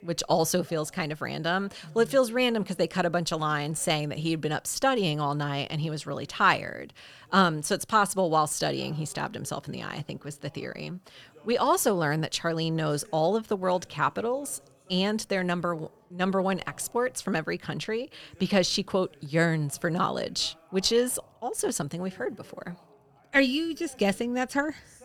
which also feels kind of random. Mm-hmm. Well, it feels random because they cut a bunch of lines saying that he'd been up studying all night and he was really tired. Um, so it's possible while studying, he stabbed himself in the eye, I think was the theory. We also learned that Charlene knows all of the world capitals and their number w- number one exports from every country because she quote yearns for knowledge, which is also something we've heard before. Are you just guessing that's her?